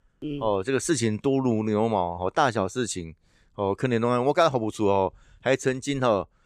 ，哦，这个事情多如牛毛，吼、哦，大小事情，哦，可能侬讲我感觉好不错哦，还曾经吼